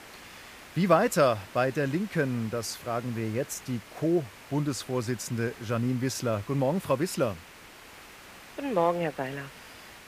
Wie weiter bei der Linken? Das fragen wir jetzt die Co-Bundesvorsitzende Janine Wissler. Guten Morgen, Frau Wissler. Guten Morgen, Herr Seiler.